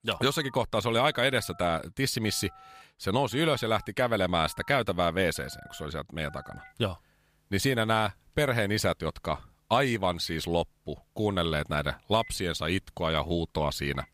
Joo. Jossakin kohtaa se oli aika edessä tämä tissimissi. Se nousi ylös ja lähti kävelemään sitä käytävää wc n, kun se oli sieltä meidän takana. Joo. Niin siinä nämä perheen isät, jotka... Aivan siis loppu, kuunnelleet näiden lapsiensa itkoa ja huutoa siinä